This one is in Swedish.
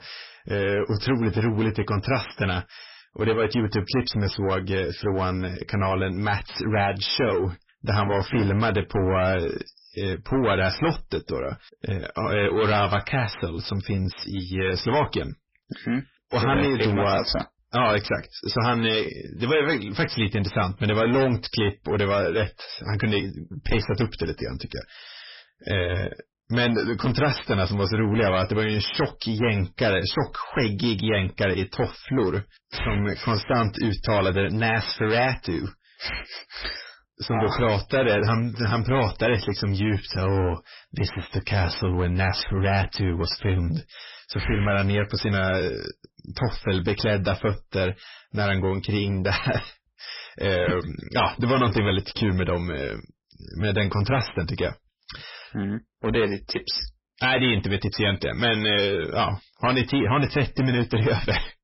otroligt roligt i kontrasterna. Och det var ett YouTube-klipp som jag såg från kanalen Matt's Rad Show, där han var och filmade på, på det här slottet då, då Och Rava Castle som finns i Slovakien. Mm. Och han är ju då... Alltså. Ja, exakt. Så han, det var faktiskt lite intressant, men det var ett långt klipp och det var rätt, han kunde pesa upp det lite grann tycker jag. Men kontrasterna som var så roliga var att det var en tjock chockskäggig jänkare, jänkare i tofflor som konstant uttalade Nasferatu. Som då pratade, han, han pratade liksom djupt, oh this is the castle where Nasferatu was filmed. Så filmade han ner på sina toffelbeklädda fötter när han går omkring där. uh, ja, det var någonting väldigt kul med dem, med den kontrasten tycker jag. Mm. Och det är ditt tips? Nej, det är inte mitt tips egentligen, men uh, ja, har ni tid, har ni 30 minuter över?